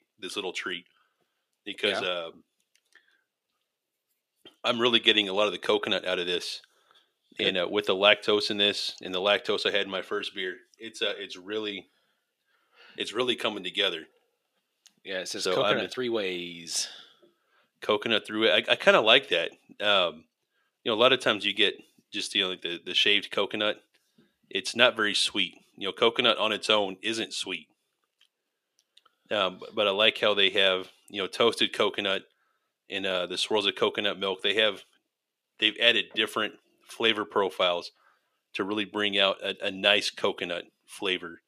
this little treat because yeah. um, I'm really getting a lot of the coconut out of this, yeah. and uh, with the lactose in this and the lactose I had in my first beer, it's a uh, it's really it's really coming together. Yeah, it says so coconut, I mean, three coconut three ways, coconut through it. I, I kind of like that. Um, you know, a lot of times you get just you know like the the shaved coconut it's not very sweet you know coconut on its own isn't sweet um, but i like how they have you know toasted coconut and uh, the swirls of coconut milk they have they've added different flavor profiles to really bring out a, a nice coconut flavor